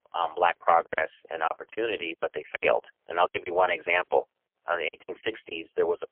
um, Black progress and opportunity, but they failed. And I'll give you one example. In the 1860s, there was a